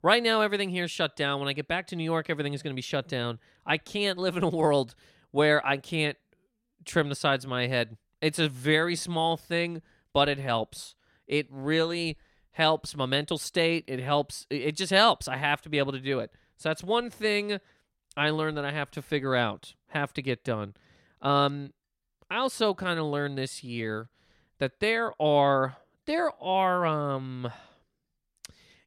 right now. Everything here is shut down. When I get back to New York, everything is going to be shut down. I can't live in a world where I can't trim the sides of my head. It's a very small thing, but it helps. It really helps my mental state. It helps. It just helps. I have to be able to do it. So that's one thing I learned that I have to figure out. Have to get done. Um, I also kind of learned this year that there are there are um.